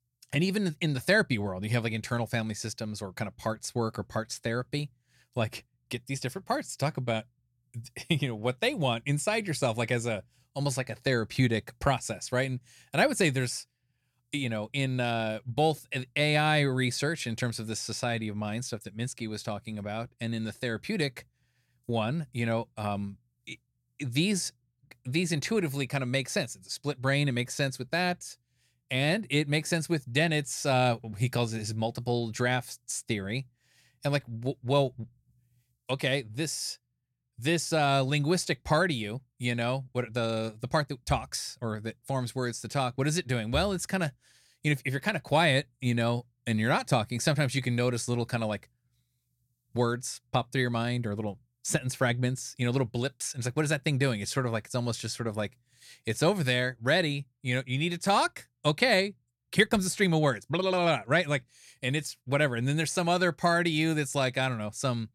and even in the therapy world, you have like internal family systems or kind of parts work or parts therapy, like get these different parts to talk about, you know, what they want inside yourself, like as a, almost like a therapeutic process. Right. And, and I would say there's, you know, in uh, both AI research, in terms of the society of mind stuff that Minsky was talking about, and in the therapeutic one, you know, um, these these intuitively kind of make sense. It's a split brain; it makes sense with that, and it makes sense with Dennett's—he uh, calls it his multiple drafts theory—and like, w- well, okay, this this uh, linguistic part of you you know what the the part that talks or that forms words to talk what is it doing well it's kind of you know if, if you're kind of quiet you know and you're not talking sometimes you can notice little kind of like words pop through your mind or little sentence fragments you know little blips and it's like what is that thing doing it's sort of like it's almost just sort of like it's over there ready you know you need to talk okay here comes a stream of words blah blah blah blah right like and it's whatever and then there's some other part of you that's like i don't know some